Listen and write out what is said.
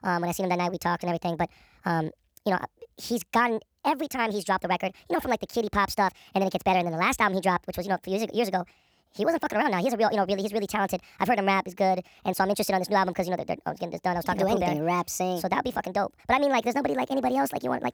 um, when i seen him that night we talked and everything but um, you know he's gotten Every time he's dropped the record, you know, from like the kiddie pop stuff, and then it gets better. And then the last album he dropped, which was, you know, a few years ago, he wasn't fucking around now. He's a real, you know, really, he's really talented. I've heard him rap, he's good. And so I'm interested on this new album because, you know, they're, they're oh, I was getting this done. I was he talking can to anybody Do anything, Cooper. rap, sing. So that would be fucking dope. But I mean, like, there's nobody like anybody else, like, you want